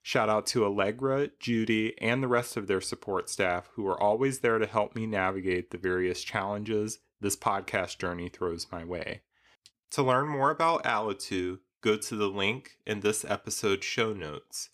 Shout out to Allegra, Judy, and the rest of their support staff who are always there to help me navigate the various challenges this podcast journey throws my way. To learn more about Alitu, go to the link in this episode's show notes.